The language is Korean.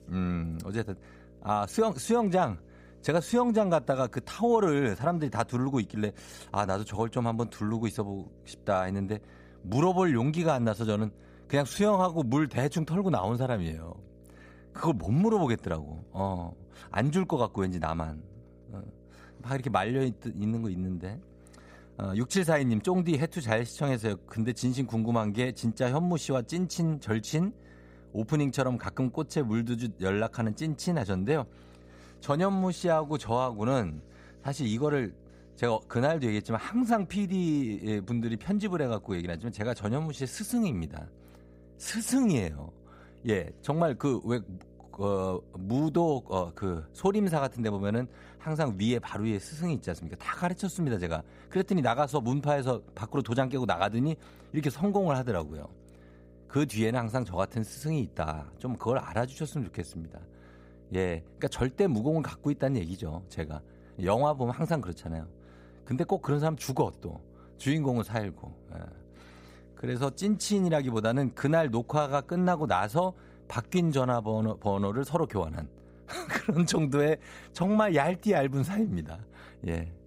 음, 어쨌든. 아, 수영, 수영장. 제가 수영장 갔다가 그 타워를 사람들이 다 두르고 있길래, 아, 나도 저걸 좀 한번 두르고 있어 보고 싶다 했는데, 물어볼 용기가 안 나서 저는 그냥 수영하고 물 대충 털고 나온 사람이에요. 그걸 못 물어보겠더라고. 어. 안줄것 같고, 왠지 나만. 어. 막 이렇게 말려 있는 거 있는데. 어, 6742님, 쫑디 해투 잘 시청해서요. 근데 진심 궁금한 게, 진짜 현무 씨와 찐친 절친? 오프닝처럼 가끔 꽃에 물드주 연락하는 찐친 하셨는데요. 전현무 씨하고 저하고는, 사실 이거를 제가 그날도 얘기했지만, 항상 PD 분들이 편집을 해갖고 얘기를 했지만, 제가 전현무 씨의 스승입니다. 스승이에요. 예. 정말 그왜 어~ 무도 어그 소림사 같은 데 보면은 항상 위에 바로 위에 스승이 있지 않습니까? 다 가르쳤습니다, 제가. 그랬더니 나가서 문파에서 밖으로 도장 깨고 나가더니 이렇게 성공을 하더라고요. 그 뒤에는 항상 저 같은 스승이 있다. 좀 그걸 알아주셨으면 좋겠습니다. 예. 그니까 절대 무공을 갖고 있다는 얘기죠, 제가. 영화 보면 항상 그렇잖아요. 근데 꼭 그런 사람 죽어. 또. 주인공은 살고. 예. 그래서 찐친이라기보다는 그날 녹화가 끝나고 나서 바뀐 전화번호를 서로 교환한 그런 정도의 정말 얇디 얇은 사이입니다. 예.